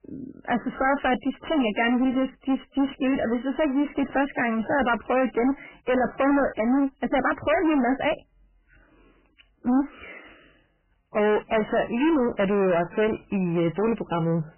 altså, sørget for, at de ting, jeg gerne ville, de er de, de sket. Og hvis det så ikke lige skete sket første gang, så har jeg bare prøvet igen, eller prøvet noget andet. Altså, jeg har bare prøvet en hel masse af. Mm. Og altså, lige nu er du jo aktuel i boligprogrammet